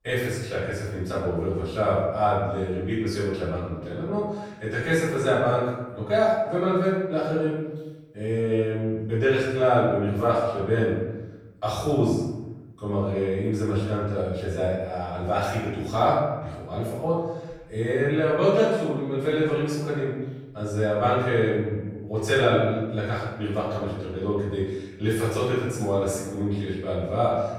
אפס כשהכסף נמצא בעובר ושב עד לריבית מסוימת שהבנק נותן לנו. את הכסף הזה הבנק לוקח ומלווה לאחרים. בדרך כלל במרווח שבין אחוז, כלומר אם זה משכנתה, שזה ההלוואה הכי בטוחה, לכאורה לפחות, להרבה יותר כשהוא מלווה לדברים מסוכנים. אז הבנק רוצה לקחת מרווח כמה שיותר גדול כדי לפצות את עצמו על הסיכונים שיש בהלוואה,